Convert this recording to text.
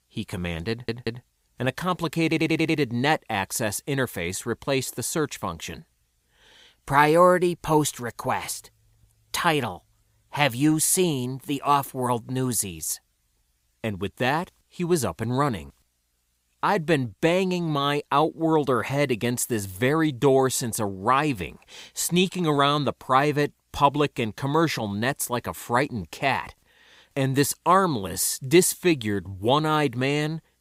he commanded. And a complicated net access interface replaced the search function. Priority post request. Title Have you seen the off world newsies? And with that, he was up and running. I'd been banging my outworlder head against this very door since arriving, sneaking around the private, public, and commercial nets like a frightened cat. And this armless, disfigured, one eyed man.